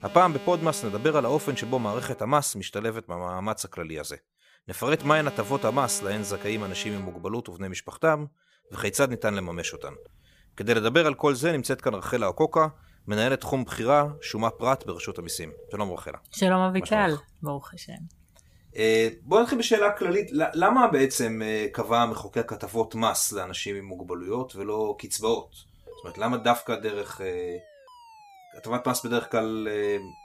הפעם בפודמאס נדבר על האופן שבו מערכת המס משתלבת במאמץ הכללי הזה. נפרט מהן הטבות המס להן זכאים אנשים עם מוגבלות ובני משפחתם, וכיצד ניתן לממש אותן. כדי לדבר על כל זה נמצאת כאן רחלה הקוקה מנהלת תחום בחירה, שומה פרט ברשות המיסים. שלום רחלה. שלום אביטל. ברוך השם. בואו נתחיל בשאלה כללית, למה בעצם קבע המחוקק הטבות מס לאנשים עם מוגבלויות ולא קצבאות? זאת אומרת, למה דווקא דרך... הטבות מס בדרך כלל